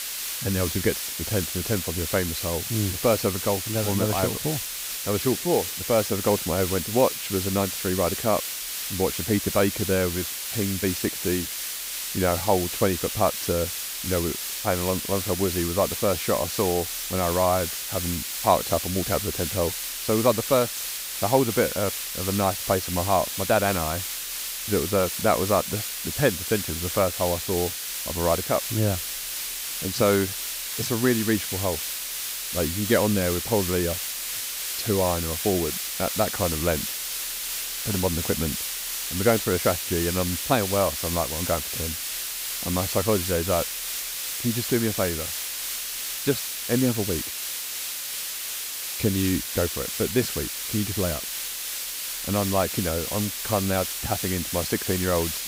and obviously we get to the tenth and the tenth of your famous hole, mm. the first ever goal from never, the tournament I ever that was short four. The first ever golf I ever went to watch was a '93 Ryder Cup, and watching Peter Baker there with his Ping B60, you know, hole twenty foot putt to, you know, playing a long, was like the first shot I saw when I arrived, having parked up and walked out to the tenth hole. So it was like the first it so holds a bit of, of a nice place in my heart, for my dad and I. 'Cause it was a that was at like the the tenth essentially was the first hole I saw of a Ryder Cup. Yeah. And so it's a really reachable hole. Like you can get on there with probably a two iron or a forward at that kind of length with the modern equipment. And we're going through a strategy and I'm playing well, so I'm like, well, I'm going for ten. And my psychologist there is like, can you just do me a favour? Just any other week, can you go for it? But this week, can you just lay up? And I'm like, you know, I'm kind of now tapping into my 16 year old's